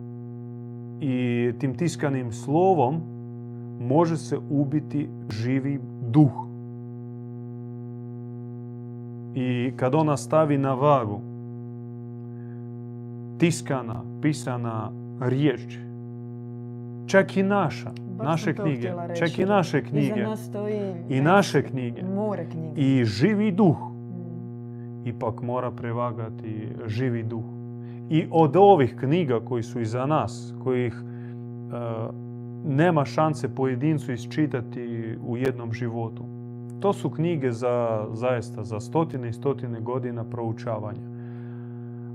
i tim tiskanim slovom može se ubiti živi duh i kad ona stavi na vagu tiskana pisana riječ čak i naša Bas naše knjige čak i naše knjige i, i, i naše knjige, knjige. i živi duh mm ipak mora prevagati živi duh. I od ovih knjiga koji su iza nas, kojih e, nema šanse pojedincu isčitati u jednom životu, to su knjige za zaista, za stotine i stotine godina proučavanja.